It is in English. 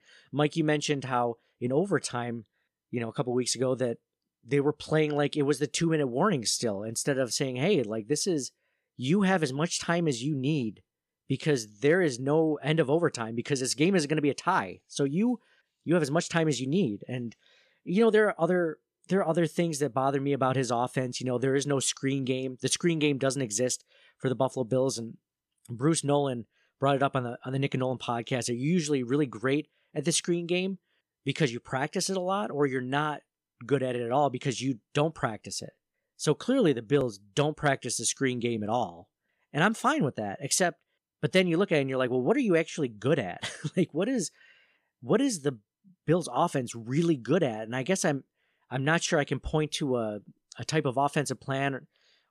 mike you mentioned how in overtime you know a couple of weeks ago that they were playing like it was the two minute warning still instead of saying hey like this is you have as much time as you need because there is no end of overtime, because this game is going to be a tie, so you, you have as much time as you need. And you know there are other there are other things that bother me about his offense. You know there is no screen game. The screen game doesn't exist for the Buffalo Bills. And Bruce Nolan brought it up on the on the Nick and Nolan podcast. Are usually really great at the screen game because you practice it a lot, or you're not good at it at all because you don't practice it. So clearly the Bills don't practice the screen game at all, and I'm fine with that. Except. But then you look at it and you're like, well, what are you actually good at? like, what is, what is the Bills' offense really good at? And I guess I'm, I'm not sure I can point to a, a type of offensive plan or,